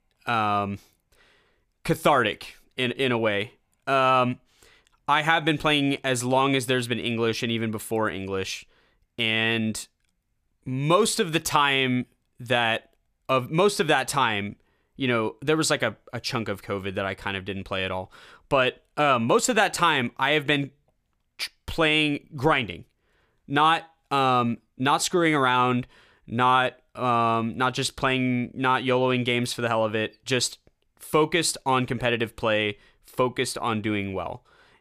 um cathartic in in a way. Um I have been playing as long as there's been English and even before English. And most of the time that of most of that time, you know, there was like a, a chunk of COVID that I kind of didn't play at all. But uh, most of that time I have been playing grinding, not um, not screwing around, not um, not just playing, not YOLOing games for the hell of it, just focused on competitive play, focused on doing well.